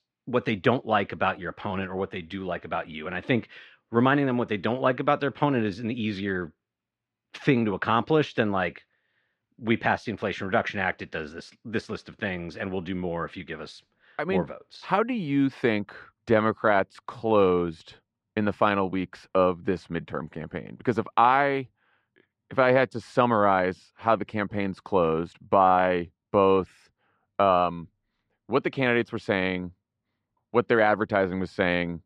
what they don't like about your opponent or what they do like about you. And I think reminding them what they don't like about their opponent is an easier thing to accomplish than like we passed the inflation reduction act it does this this list of things and we'll do more if you give us I mean, more votes. How do you think Democrats closed in the final weeks of this midterm campaign? Because if I if I had to summarize how the campaign's closed by both um, what the candidates were saying what their advertising was saying